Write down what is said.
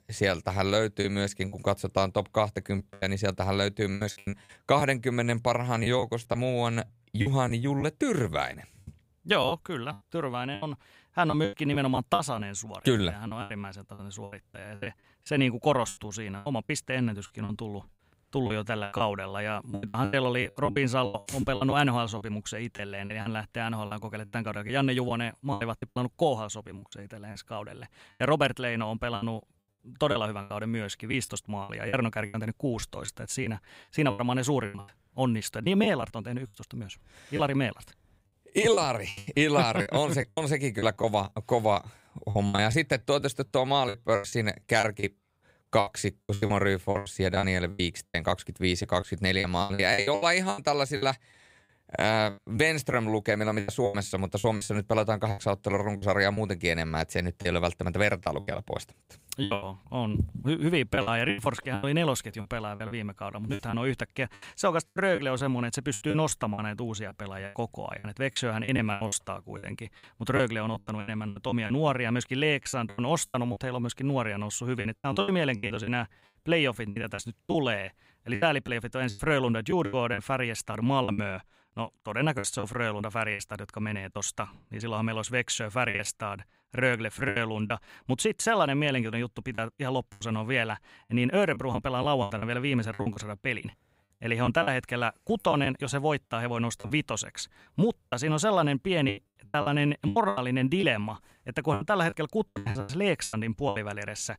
sieltähän löytyy myöskin, kun katsotaan top 20, niin sieltähän löytyy myöskin 20 parhaan joukosta muuan Juhan Julle Tyrväinen. Joo, kyllä, Tyrväinen on, hän on myöskin nimenomaan tasainen suorittaja, kyllä. hän on äärimmäisen tasainen suorittaja ja se, se niin kuin korostuu siinä, oma pisteennätyskin on tullut tullut jo tällä kaudella. Ja muitahan siellä oli, Robin Salo on pelannut NHL-sopimuksen itselleen, eli hän lähtee NHL ja tämän kauden Janne Juvonen, maalivahti pelannut KHL-sopimuksen itselleen ensi kaudelle. Ja Robert Leino on pelannut todella hyvän kauden myöskin, 15 maalia. Jarno Kärki on tehnyt 16, että siinä, siinä, varmaan ne suurimmat onnistuja. Niin Meelart on tehnyt 11 myös, Ilari Meelart. Ilari, Ilari. On, se, on sekin kyllä kova, kova, homma. Ja sitten toivottavasti tuo maalipörssin kärki kaksikko, Simon Ryfors ja Daniel Wiksteen 25 ja 24 maalia. Ei olla ihan tällaisilla Venström äh, lukemilla, mitä Suomessa, mutta Suomessa nyt pelataan kahdeksan ottelun runkosarjaa muutenkin enemmän, että se nyt ei ole välttämättä vertailukelpoista. Joo, on Hy- Hyviä hyvin pelaaja. Riforskihan oli nelosketjun pelaaja vielä viime kaudella, mutta nythän on yhtäkkiä. Se on kastoin Rögle on semmoinen, että se pystyy nostamaan näitä uusia pelaajia koko ajan. Et Veksyöhän enemmän ostaa kuitenkin, mutta Rögle on ottanut enemmän noita omia nuoria. Myöskin Leeksand on ostanut, mutta heillä on myöskin nuoria noussut hyvin. Et nämä on tosi mielenkiintoisia nämä playoffit, mitä tässä nyt tulee. Eli sääliplayoffit on ensin Frölunda, Djurgården, Färjestad, Malmö, No todennäköisesti se on Frölunda Färjestad, jotka menee tosta. Niin silloinhan meillä olisi Vexö Färjestad, Rögle Frölunda. Mutta sitten sellainen mielenkiintoinen juttu pitää ihan loppuun sanoa vielä. Niin Örebruhan pelaa lauantaina vielä viimeisen runkosadan pelin. Eli he on tällä hetkellä kutonen, jos se voittaa, he voi nostaa vitoseksi. Mutta siinä on sellainen pieni tällainen moraalinen dilemma, että kun hän tällä hetkellä kutonen, hän he saisi Leeksandin puoliväliressä.